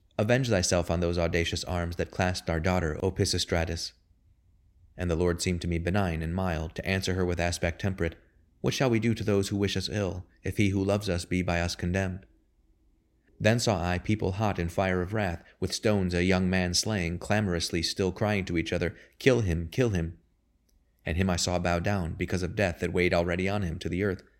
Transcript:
avenge thyself on those audacious arms that clasped our daughter o pisistratus and the lord seemed to me benign and mild to answer her with aspect temperate what shall we do to those who wish us ill if he who loves us be by us condemned then saw I people hot in fire of wrath, with stones a young man slaying, clamorously still crying to each other, Kill him, kill him! And him I saw bow down, because of death that weighed already on him to the earth,